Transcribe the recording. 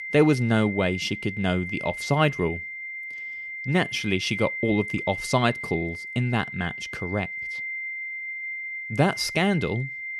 there was no way she could know the offside rule. Naturally, she got all of the offside calls in that match correct. That scandal